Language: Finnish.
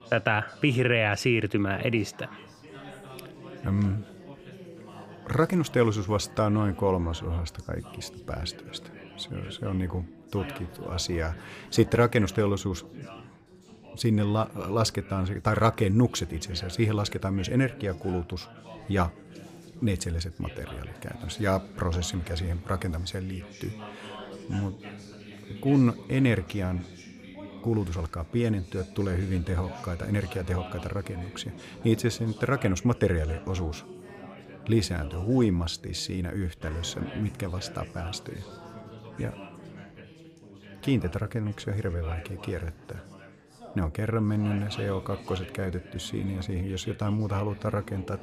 tätä vihreää siirtymää edistää? Hmm. Rakennusteollisuus vastaa noin kolmasosasta kaikista päästöistä. Se on. Se on niin kuin tutkittu asia. Sitten rakennusteollisuus, sinne lasketaan, tai rakennukset itse asiassa, siihen lasketaan myös energiakulutus ja neitselliset materiaalit käytännössä, ja prosessi, mikä siihen rakentamiseen liittyy. mut kun energian kulutus alkaa pienentyä, tulee hyvin tehokkaita, energiatehokkaita rakennuksia, niin itse asiassa rakennus- osuus lisääntyy huimasti siinä yhtälössä, mitkä vastaa päästöjä. Ja Kiinteitä rakennuksia on hirveän vaikea kierrättää. Ne on kerran mennyt, ne CO2 käytetty siinä ja siihen. Jos jotain muuta halutaan rakentaa